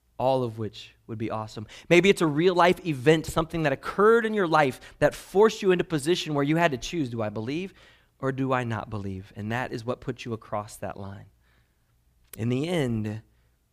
all of which would be awesome. Maybe it's a real life event, something that occurred in your life that forced you into a position where you had to choose do I believe or do I not believe, and that is what puts you across that line. In the end,